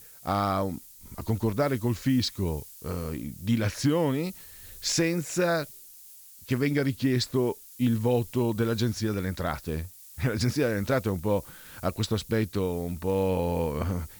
a un a concordare col fisco eh, dilazioni senza che venga richiesto il voto dell'Agenzia delle Entrate. L'Agenzia delle Entrate è un po ha questo aspetto un po'